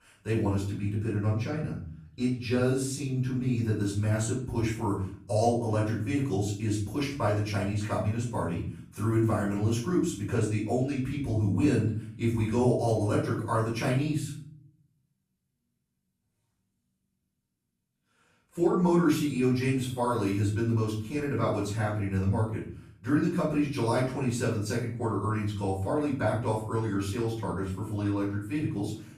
They want us to be dependent on China. It just seem to me that this massive push for all electric vehicles is pushed by the Chinese Communist Party through environmentalist groups because the only people who win if we go all electric are the Chinese. Ford Motor CEO James Farley has been the most candid about what's happening in the market. During the company's July 27th second quarter earnings call, Farley backed off earlier sales targets for fully electric vehicles